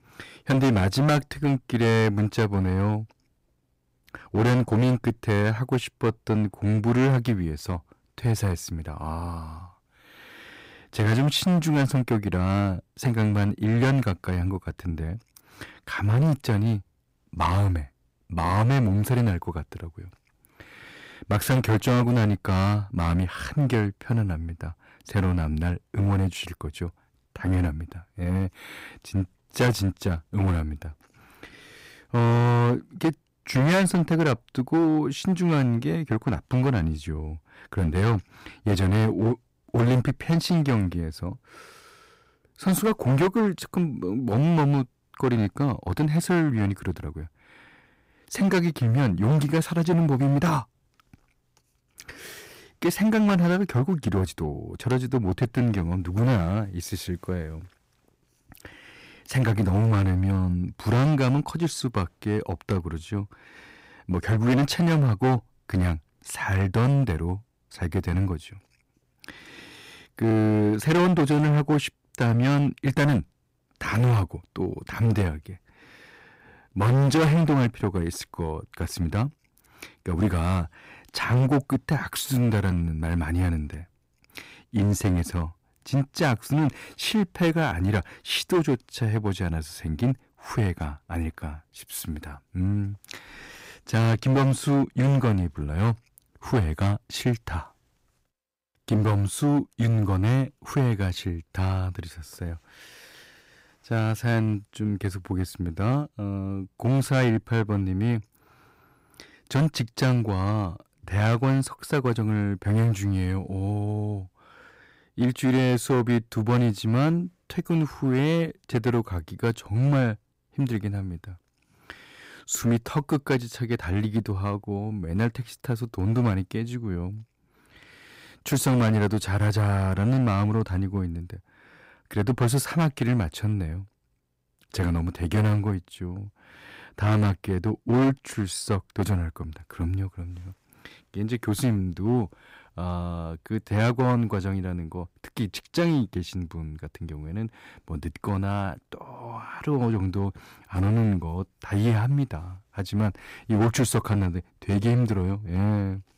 현디 마지막 퇴근길에 문자 보내요. 오랜 고민 끝에 하고 싶었던 공부를 하기 위해서 퇴사했습니다. 아, 제가 좀 신중한 성격이라 생각만 1년 가까이 한것 같은데, 가만히 있자니 마음에, 마음에 몸살이 날것 같더라고요. 막상 결정하고 나니까 마음이 한결 편안합니다. 새로운 앞날 응원해 주실 거죠. 당연합니다. 예. 진짜, 진짜 응원합니다. 어, 이게 중요한 선택을 앞두고 신중한 게 결코 나쁜 건 아니죠. 그런데요. 예전에 오, 올림픽 펜싱 경기에서 선수가 공격을 조금 머뭇머뭇 거리니까 어떤 해설위원이 그러더라고요. 생각이 길면 용기가 사라지는 법입니다. 그 생각만 하다가 결국 이루지도 저러지도 못했던 경험 누구나 있으실 거예요. 생각이 너무 많으면 불안감은 커질 수밖에 없다 그러죠. 뭐 결국에는 체념하고 그냥 살던 대로 살게 되는 거죠. 그 새로운 도전을 하고 싶다면 일단은 단호하고 또 담대하게 먼저 행동할 필요가 있을 것 같습니다. 그니까 우리가 장고 끝에 악수 준다라는말 많이 하는데, 인생에서 진짜 악수는 실패가 아니라 시도조차 해보지 않아서 생긴 후회가 아닐까 싶습니다. 음. 자, 김범수 윤건이 불러요. 후회가 싫다. 김범수 윤건의 후회가 싫다. 들으셨어요. 자, 사연 좀 계속 보겠습니다. 어, 0418번 님이 전 직장과 대학원 석사 과정을 병행 중이에요. 오, 일주일에 수업이 두 번이지만 퇴근 후에 제대로 가기가 정말 힘들긴 합니다. 숨이 턱 끝까지 차게 달리기도 하고 맨날 택시 타서 돈도 많이 깨지고요. 출석만이라도 잘하자라는 마음으로 다니고 있는데 그래도 벌써 3학기를 마쳤네요. 제가 너무 대견한 거 있죠. 다음 학기에도 올 출석 도전할 겁니다. 그럼요 그럼요. 이제 교수님도, 아그 대학원 과정이라는 거, 특히 직장에 계신 분 같은 경우에는, 뭐 늦거나 또 하루 정도 안 오는 거다 이해합니다. 하지만, 이올 출석하는데 되게 힘들어요. 예.